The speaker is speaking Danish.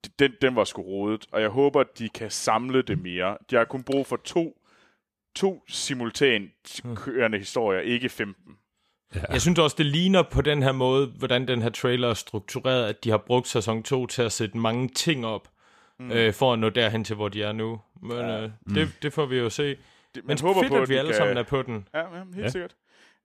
Den, den var sgu rodet, og jeg håber, at de kan samle det mere. De har kun brug for to, to simultant mm. kørende historier, ikke 15. Ja. Jeg synes også det ligner på den her måde, hvordan den her trailer er struktureret, at de har brugt sæson 2 til at sætte mange ting op mm. øh, for at nå derhen til hvor de er nu. Men ja. uh, mm. det, det får vi jo at se. Men håber fedt, på at, at vi alle sammen er på den. Ja, ja helt ja. sikkert.